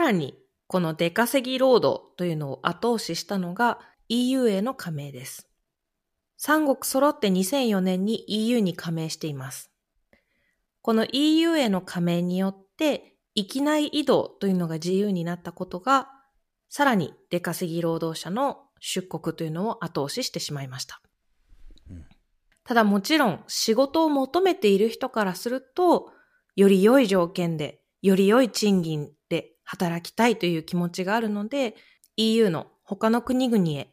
にこの出稼ぎ労働というのを後押ししたのが e u への加盟です三国揃って2004年に EUA に加盟していますこの e u への加盟によって行きない移動というのが自由になったことがさらに出稼ぎ労働者の出国というのを後押ししてしまいましたただもちろん仕事を求めている人からするとより良い条件でより良い賃金で働きたいという気持ちがあるので EU の他の国々へ